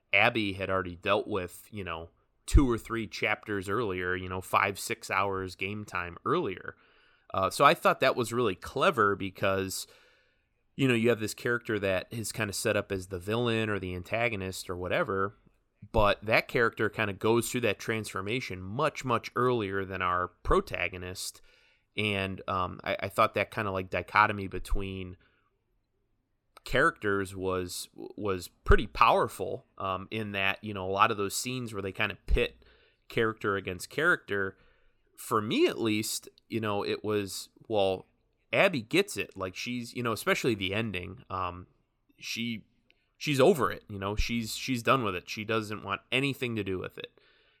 Abby had already dealt with, you know, two or three chapters earlier, you know, five, six hours game time earlier. Uh, so I thought that was really clever because, you know, you have this character that is kind of set up as the villain or the antagonist or whatever, but that character kind of goes through that transformation much, much earlier than our protagonist. And um, I, I thought that kind of like dichotomy between characters was was pretty powerful um, in that you know a lot of those scenes where they kind of pit character against character for me at least you know it was well Abby gets it like she's you know especially the ending um she she's over it you know she's she's done with it she doesn't want anything to do with it